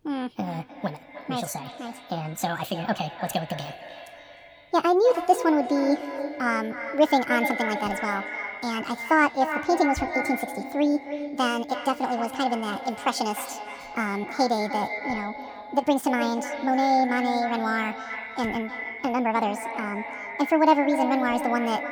mm. uh, women, right. we shall say. Right. And so I figured, okay, let's go with Gauguin. Yeah, I knew that this one would be um, riffing on something like that as well, and I thought if the painting was from 1863, then it definitely was kind of in that impressionist. Um, heyday that you know that brings to mind monet Manet, renoir and, and and a number of others um and for whatever reason renoir is the one that